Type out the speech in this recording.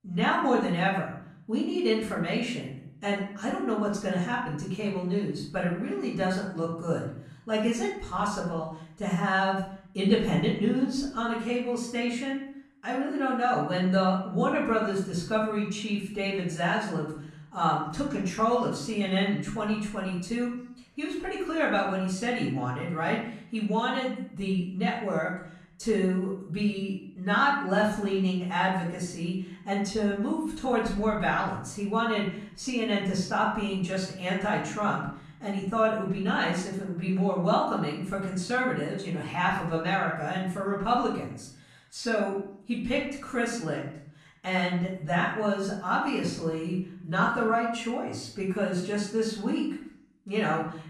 now more than ever, we need information and I don't know what's going to happen to cable news, but it really doesn't look good like is it possible to have independent news on a cable station i really don't know when the warner brothers discovery chief david zaslav um, took control of cnn in 2022 he was pretty clear about what he said he wanted right he wanted the network to be not left leaning advocacy and to move towards more balance. He wanted CNN to stop being just anti Trump and he thought it would be nice if it would be more welcoming for conservatives, you know, half of America and for Republicans. So he picked Chris Licht and that was obviously not the right choice because just this week, you know,